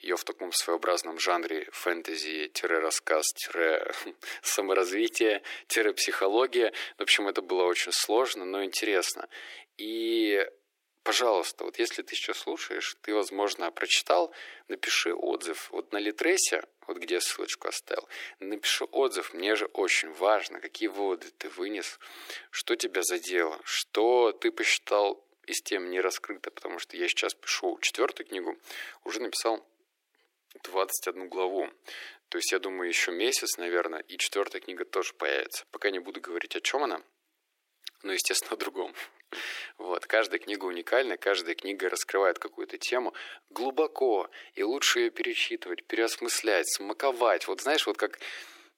ее в таком своеобразном жанре фэнтези-рассказ-саморазвитие-психология. В общем, это было очень сложно, но интересно. И Пожалуйста, вот если ты сейчас слушаешь, ты, возможно, прочитал, напиши отзыв. Вот на Литресе, вот где я ссылочку оставил, напиши отзыв. Мне же очень важно, какие выводы ты вынес, что тебя задело, что ты посчитал и с тем не раскрыто. Потому что я сейчас пишу четвертую книгу, уже написал 21 главу. То есть я думаю, еще месяц, наверное, и четвертая книга тоже появится. Пока не буду говорить, о чем она. Но, естественно, о другом. Вот. Каждая книга уникальна, каждая книга раскрывает какую-то тему глубоко. И лучше ее перечитывать, переосмыслять, смаковать. Вот знаешь, вот как,